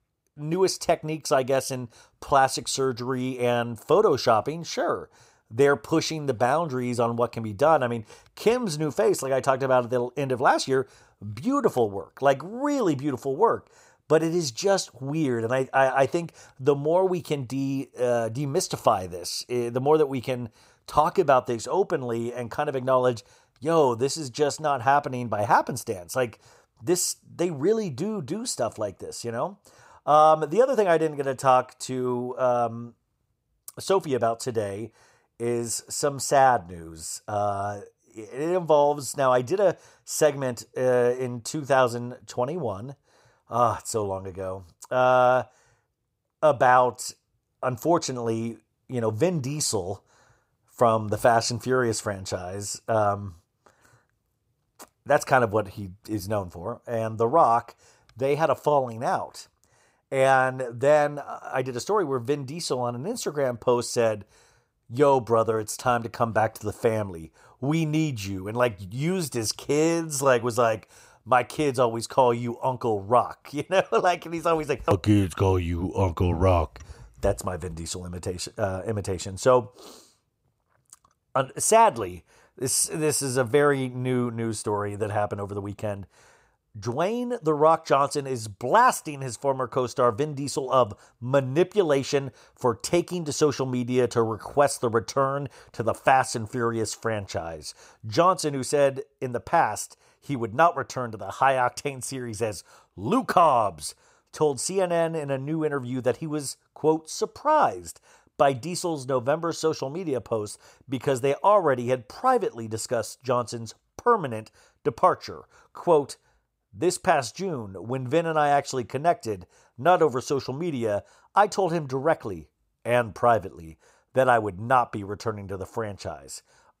newest techniques, I guess, in plastic surgery and photoshopping, sure they're pushing the boundaries on what can be done i mean kim's new face like i talked about at the end of last year beautiful work like really beautiful work but it is just weird and i, I, I think the more we can de, uh, demystify this the more that we can talk about this openly and kind of acknowledge yo this is just not happening by happenstance like this they really do do stuff like this you know um, the other thing i didn't get to talk to um, sophie about today is some sad news. Uh, it involves, now I did a segment uh, in 2021, oh, so long ago, uh, about unfortunately, you know, Vin Diesel from the Fashion Furious franchise, um, that's kind of what he is known for, and The Rock, they had a falling out. And then I did a story where Vin Diesel on an Instagram post said, Yo, brother, it's time to come back to the family. We need you. And, like, used as kids, like, was like, my kids always call you Uncle Rock. You know, like, and he's always like, oh. my kids call you Uncle Rock. That's my Vin Diesel imitation, uh, imitation. So, sadly, this this is a very new news story that happened over the weekend. Dwayne The Rock Johnson is blasting his former co star Vin Diesel of manipulation for taking to social media to request the return to the Fast and Furious franchise. Johnson, who said in the past he would not return to the high octane series as Lou Hobbs, told CNN in a new interview that he was, quote, surprised by Diesel's November social media post because they already had privately discussed Johnson's permanent departure, quote, this past June, when Vin and I actually connected, not over social media, I told him directly and privately that I would not be returning to the franchise.